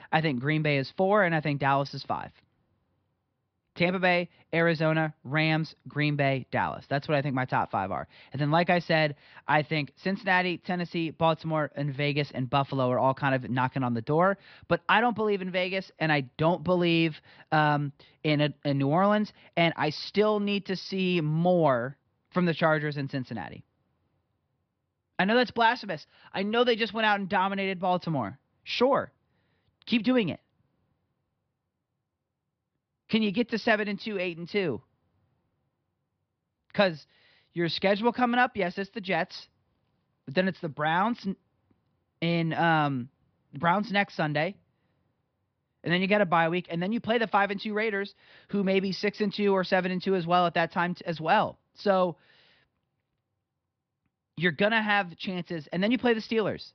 I think Green Bay is four. And I think Dallas is five. Tampa Bay, Arizona, Rams, Green Bay, Dallas. That's what I think my top five are. And then, like I said, I think Cincinnati, Tennessee, Baltimore, and Vegas and Buffalo are all kind of knocking on the door. But I don't believe in Vegas and I don't believe um, in, a, in New Orleans. And I still need to see more from the Chargers in Cincinnati. I know that's blasphemous. I know they just went out and dominated Baltimore. Sure. Keep doing it. Can you get to seven and two, eight and two? Because your schedule coming up, yes, it's the Jets, but then it's the Browns, in um, the Browns next Sunday, and then you got a bye week, and then you play the five and two Raiders, who may be six and two or seven and two as well at that time t- as well. So you're gonna have chances, and then you play the Steelers.